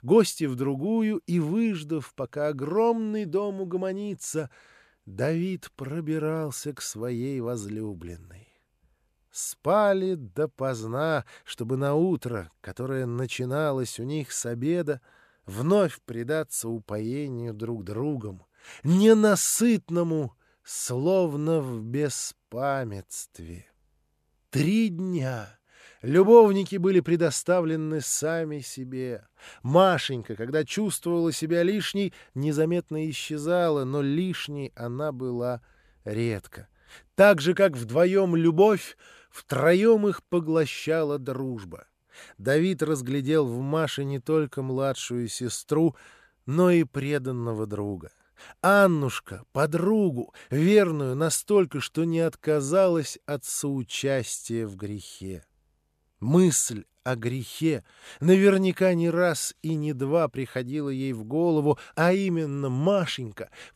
гости в другую. И, выждав, пока огромный дом угомонится, Давид пробирался к своей возлюбленной. Спали допоздна, чтобы на утро, которое начиналось у них с обеда, вновь предаться упоению друг другом, ненасытному, словно в беспамятстве. Три дня любовники были предоставлены сами себе. Машенька, когда чувствовала себя лишней, незаметно исчезала, но лишней она была редко. Так же, как вдвоем любовь, втроем их поглощала дружба. Давид разглядел в Маше не только младшую сестру, но и преданного друга. Аннушка, подругу, верную настолько, что не отказалась от соучастия в грехе. Мысль о грехе наверняка не раз и не два приходила ей в голову, а именно Машенька,